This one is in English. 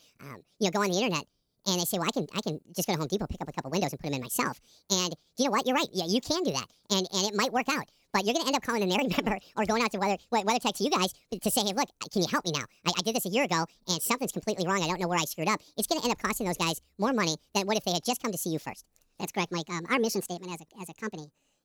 um, you know go on the internet, and they say, well, I can I can just go to Home Depot, pick up a couple windows, and put them in myself. And do you know what? You're right. Yeah, you can do that, and and it might work out. But you're going to end up calling an area member or going out to Weather WeatherTech to you guys to say, hey, look, can you help me now? I, I did this a year ago, and something's completely wrong. I don't know where I screwed up. It's going to end up costing those guys more money than what if they had just come to see you first. That's correct, Mike. Um, our mission statement as a, as a company